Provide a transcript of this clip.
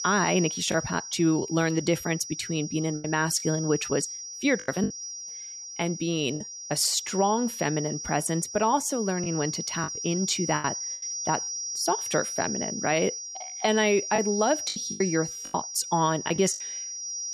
I, Nikki Sharp, had to learn the difference between being in my masculine, which was fear-driven, and being a strong feminine presence, but also learning when to tap into that, that softer feminine, right? And I, I'd love to hear your thoughts on I guess